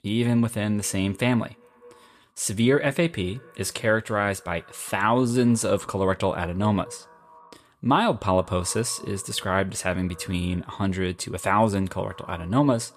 even within the same family. Severe FAP is characterized by thousands of colorectal adenomas. Mild polyposis is described as having between 100 to 1,000 colorectal adenomas,